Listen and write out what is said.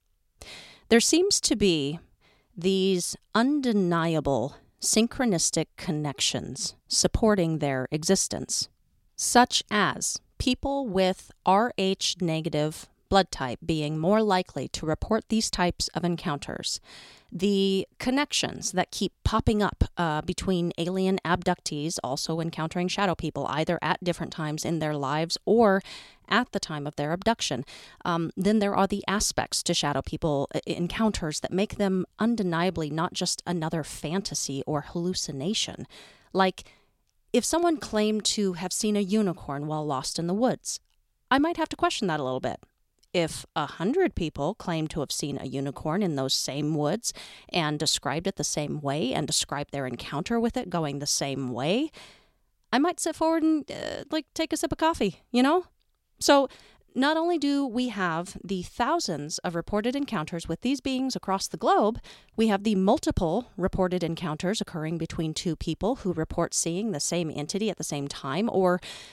There seems to be these undeniable synchronistic connections supporting their existence such as people with Rh negative Blood type being more likely to report these types of encounters. The connections that keep popping up uh, between alien abductees also encountering shadow people, either at different times in their lives or at the time of their abduction. Um, then there are the aspects to shadow people encounters that make them undeniably not just another fantasy or hallucination. Like, if someone claimed to have seen a unicorn while lost in the woods, I might have to question that a little bit. If a hundred people claim to have seen a unicorn in those same woods and described it the same way and described their encounter with it going the same way, I might sit forward and uh, like take a sip of coffee, you know? So, not only do we have the thousands of reported encounters with these beings across the globe, we have the multiple reported encounters occurring between two people who report seeing the same entity at the same time, or